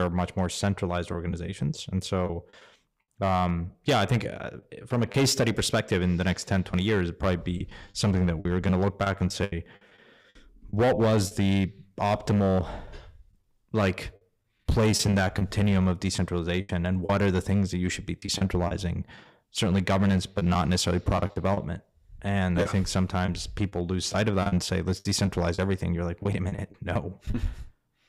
much more centralized organizations and so um, yeah I think uh, from a case study perspective in the next 10 20 years it'd probably be something that we were going to look back and say what was the optimal like place in that continuum of decentralization and what are the things that you should be decentralizing certainly governance but not necessarily product development and yeah. i think sometimes people lose sight of that and say let's decentralize everything you're like wait a minute no